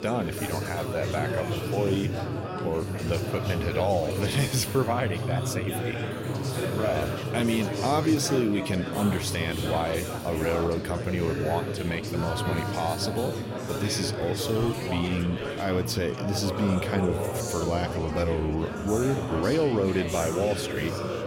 done if you don't have that backup employee or the equipment at all that is providing that safety. Right. Um, I mean, obviously, we can understand why a railroad company would want to make the most money possible. But this is also being, I would say, this is being kind of, for lack of a better r- word, railroaded by Wall Street